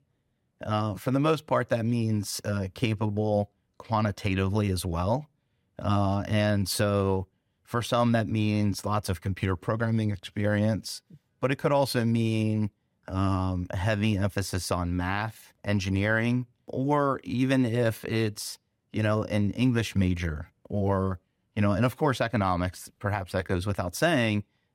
Uh, for the most part, that means uh, capable quantitatively as well. Uh, and so for some that means lots of computer programming experience, but it could also mean a um, heavy emphasis on math, engineering, or even if it's, you know, an English major or, you know, and of course economics, perhaps that goes without saying.